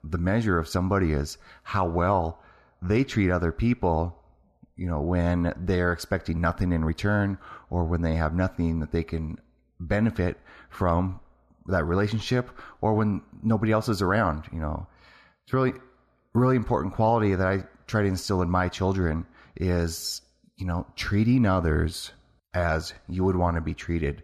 the measure of somebody is how well they treat other people, you know, when they're expecting nothing in return or when they have nothing that they can benefit from. That relationship, or when nobody else is around, you know, it's really, really important quality that I try to instill in my children is, you know, treating others as you would want to be treated.